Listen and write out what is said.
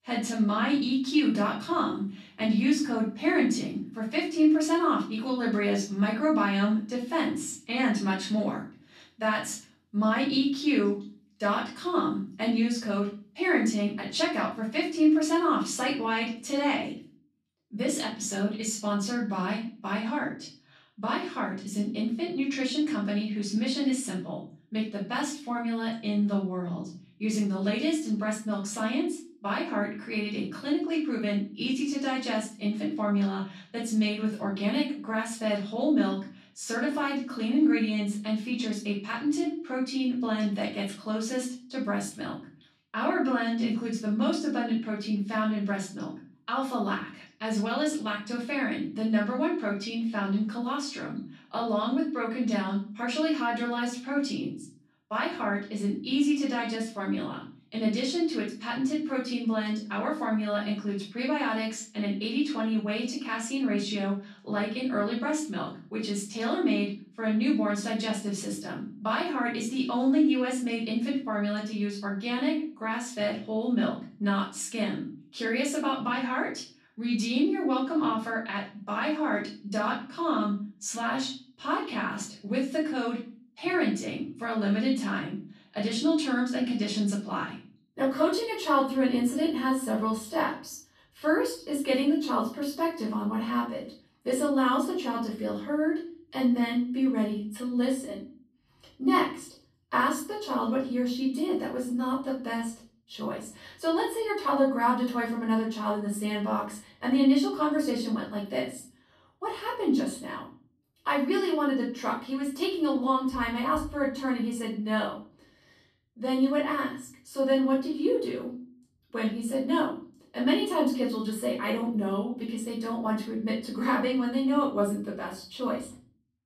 Head to myeq.com and use code parenting for 15% off Equilibria's Microbiome Defense and much more. That's myeq.com and use code parenting at checkout for 15% off site wide today. This episode is sponsored by ByHeart. ByHeart is an infant nutrition company whose mission is simple: make the best formula in the world. Using the latest in breast milk science, ByHeart created a clinically proven, easy-to-digest infant formula that's made with organic, grass-fed whole milk, certified clean ingredients, and features a patented protein blend that gets closest to breast milk. Our blend includes the most abundant protein found in breast milk, Alpha Lac, as well as Lactoferrin, the number one protein found in colostrum, along with broken down, partially hydrolyzed proteins. By Heart is an easy to digest formula. In addition to its patented protein blend, our formula includes prebiotics and an 80 20 whey to casein ratio, like in early breast milk, which is tailor made for a newborn's digestive system. By Heart is the only US made infant formula to use organic, grass fed whole milk, not skim. Curious about ByHeart? Redeem your welcome offer at byheart.com/podcast with the code PARENTING for a limited time. Additional terms and conditions apply. Now, coaching a child through an incident has several steps. First is getting the child's perspective on what happened. This allows the child to feel heard and then be ready to listen. Next, ask the child what he or she did that was not the best. Choice. So let's say your toddler grabbed a toy from another child in the sandbox, and the initial conversation went like this What happened just now? I really wanted the truck. He was taking a long time. I asked for a turn and he said no. Then you would ask, So then what did you do when he said no? And many times kids will just say, I don't know because they don't want to admit to grabbing when they know it wasn't the best choice.